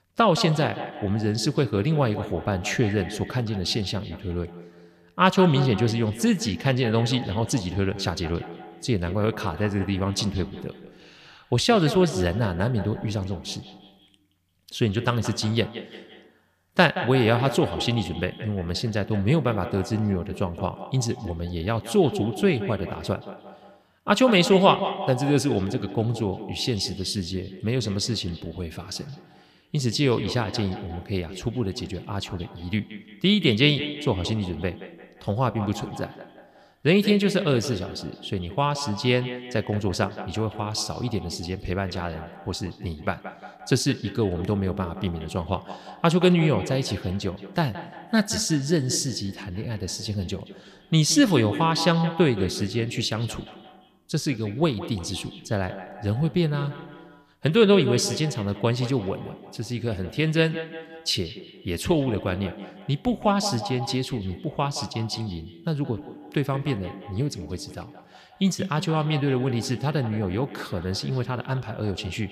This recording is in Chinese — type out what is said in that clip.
到现在，我们人是会和另外一个伙伴确认所看见的现象与推论。阿秋明显就是用自己看见的东西，然后自己推论下结论，这也难怪会卡在这个地方，进退不得。我笑着说，人啊，难免都会遇上这种事。所以你就当一是经验，但我也要他做好心理准备，因为我们现在都没有办法得知女友的状况，因此我们也要做足最坏的打算。阿秋没说话，但这就是我们这个工作与现实的世界，没有什么事情不会发生。因此，借由以下的建议，我们可以啊初步的解决阿秋的疑虑。第一点建议，做好心理准备。童话并不存在，人一天就是二十四小时，所以你花时间在工作上，你就会花少一点的时间陪伴家人或是另一半。这是一个我们都没有办法避免的状况。阿秋跟女友在一起很久，但那只是认识及谈恋爱的时间很久。你是否有花相对的时间去相处？这是一个未定之数。再来，人会变啊！很多人都以为时间长的关系就稳了，这是一个很天真且也错误的观念。你不花时间接触，你不花时间经营，那如果……对方变了，你又怎么会知道？因此，阿秋要面对的问题是，他的女友有可能是因为他的安排而有情绪